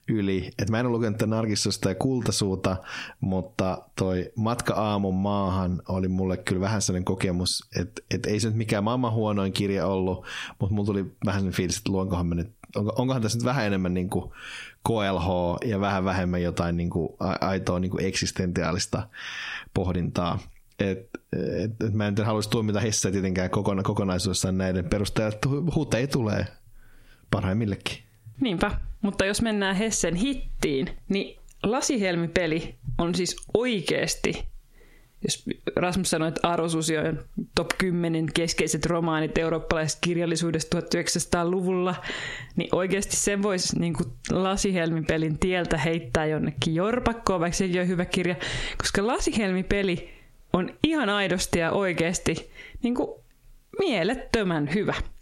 yli. Et mä en lukenut ja kultasuuta, mutta toi Matka aamun maahan oli mulle kyllä vähän sellainen kokemus, että, että ei se nyt mikään maailman huonoin kirja ollut, mutta mulla tuli vähän sellainen fiilis, että luonkohan nyt, onkohan tässä nyt vähän enemmän niin kuin KLH ja vähän vähemmän jotain niin kuin aitoa niin kuin eksistentiaalista pohdintaa. Et, et, et mä en nyt halua tuomita Hesseä tietenkään kokona- kokonaisuudessaan näiden perusteella, että H- huute ei tule parhaimmillekin. Niinpä, mutta jos mennään Hessen hittiin, niin peli on siis oikeasti, jos Rasmus sanoi, että Arosusio on top 10 keskeiset romaanit eurooppalaisesta kirjallisuudesta 1900-luvulla, niin oikeasti sen voisi niin kuin lasihelmipelin tieltä heittää jonnekin jorpakkoon, vaikka ei on hyvä kirja, koska lasihelmipeli on ihan aidosti ja oikeasti niin kuin mielettömän hyvä.